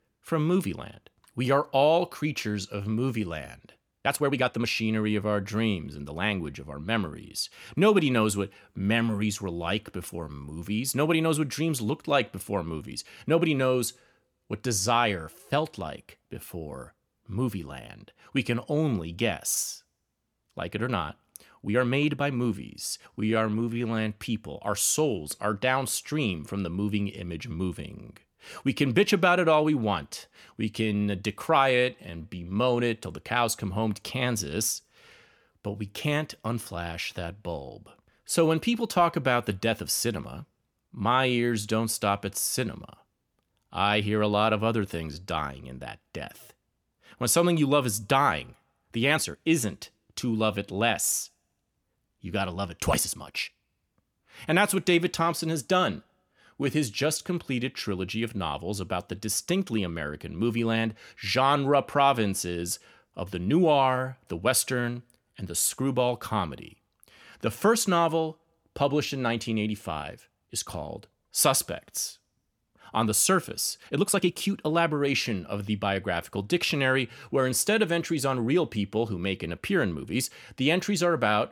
from movie land. We are all creatures of movie land. That's where we got the machinery of our dreams and the language of our memories. Nobody knows what memories were like before movies. Nobody knows what dreams looked like before movies. Nobody knows. What desire felt like before Movie land. We can only guess. Like it or not, we are made by movies. We are Movie Land people. Our souls are downstream from the moving image moving. We can bitch about it all we want. We can decry it and bemoan it till the cows come home to Kansas, but we can't unflash that bulb. So when people talk about the death of cinema, my ears don't stop at cinema. I hear a lot of other things dying in that death. When something you love is dying, the answer isn't to love it less. You gotta love it twice as much. And that's what David Thompson has done with his just completed trilogy of novels about the distinctly American movie land genre provinces of the noir, the western, and the screwball comedy. The first novel, published in 1985, is called Suspects. On the surface, it looks like a cute elaboration of the Biographical Dictionary, where instead of entries on real people who make and appear in movies, the entries are about